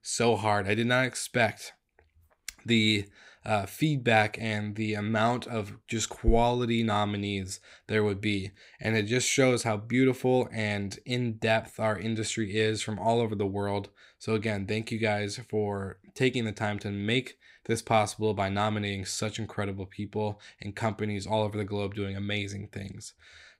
so hard. I did not expect the. Uh, feedback and the amount of just quality nominees there would be. And it just shows how beautiful and in depth our industry is from all over the world. So, again, thank you guys for taking the time to make this possible by nominating such incredible people and companies all over the globe doing amazing things.